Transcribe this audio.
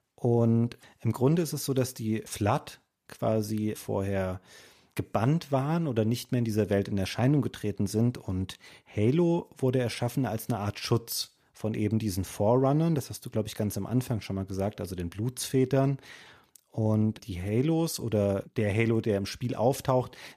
Und im Grunde ist es so, dass die Flood quasi vorher gebannt waren oder nicht mehr in dieser Welt in Erscheinung getreten sind und Halo wurde erschaffen als eine Art Schutz von eben diesen Forerunnern, das hast du glaube ich ganz am Anfang schon mal gesagt, also den Blutsvätern. Und die Halo's oder der Halo, der im Spiel auftaucht,